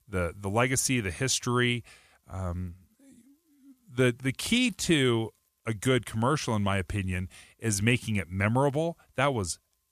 the, the legacy, the history. Um, the the key to a good commercial, in my opinion, is making it memorable. That was